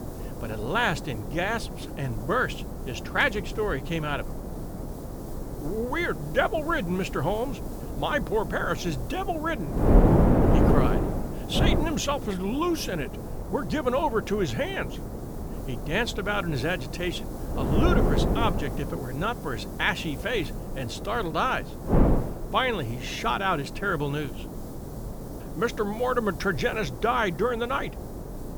but at last in gasps and bursts his tragic story came out of him. "we're devil ridden, mr. holmes! my poor parish is devil ridden!" he cried. "satan himself is loose in it! we're given over to his hands! he danced about in his agitation a ludicrous object if it were not for his ashy face and startled eyes finally he shot out his terrible news mister mortimer tregonis died during the night